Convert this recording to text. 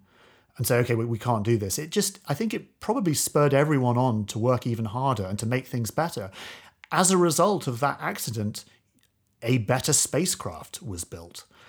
and say okay we, we can't do this, it just I think it probably spurred everyone on to work even harder and to make things better. As a result of that accident, a better spacecraft was built.